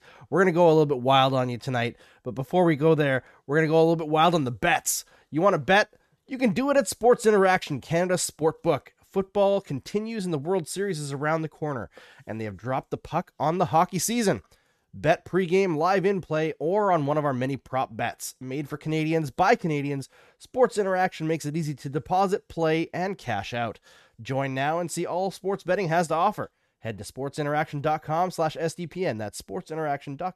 We're gonna go a little bit wild on you tonight, but before we go there, we're gonna go a little bit wild on the bets. You wanna bet? You can do it at Sports Interaction Canada Sportbook. Football continues in the World Series is around the corner, and they have dropped the puck on the hockey season. Bet pregame, live in play, or on one of our many prop bets made for Canadians by Canadians. Sports Interaction makes it easy to deposit, play, and cash out. Join now and see all sports betting has to offer. Head to sportsinteraction.com/sdpn. That's